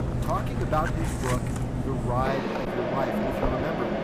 talking about his book, The Ride of Your Life. And if you remember,